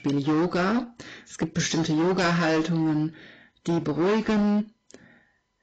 Yoga. Es gibt bestimmte Yoga-Haltungen, die beruhigen